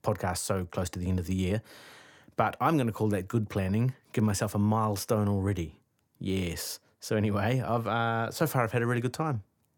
podcast so close to the end of the year. But I'm going to call that good planning. Give myself a milestone already. Yes. So anyway, I've uh, so far I've had a really good time.